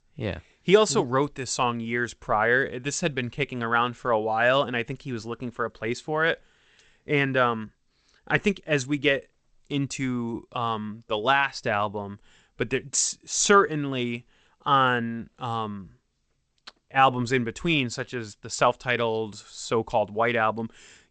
yeah he also yeah. wrote this song years prior this had been kicking around for a while and i think he was looking for a place for it and um, i think as we get into um, the last album but there's certainly on um, albums in between such as the self-titled so-called white album